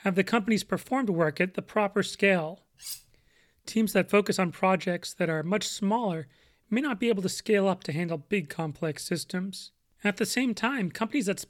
Have the companies performed work at the proper scale? Teams that focus on projects that are much smaller may not be able to scale up to handle big, complex systems. At the same time, companies that